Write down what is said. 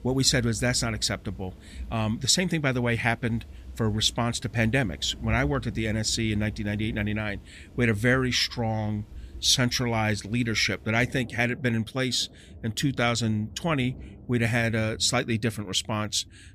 What we said was that's not acceptable. Um, the same thing, by the way, happened for response to pandemics. When I worked at the NSC in 1998, 99, we had a very strong, centralized leadership that I think had it been in place in 2020, we'd have had a slightly different response